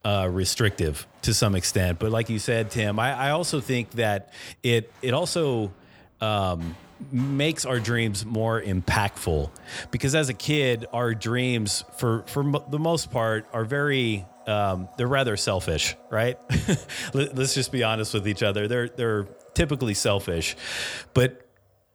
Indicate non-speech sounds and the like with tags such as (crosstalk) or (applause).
uh restrictive to some extent. But like you said, Tim, I, I also think that it it also um makes our dreams more impactful because as a kid our dreams for for the most part are very um, they're rather selfish right (laughs) let's just be honest with each other they're they're typically selfish but